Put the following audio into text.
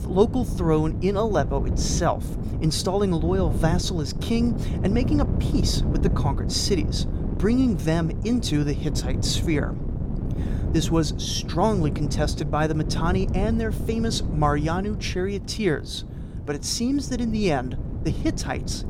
local throne in Aleppo itself, installing a loyal vassal as king and making a peace with the conquered cities, bringing them into the Hittite sphere. This was strongly contested by the Mitanni and their famous Marianu charioteers, but it seems that in the end. The Hittites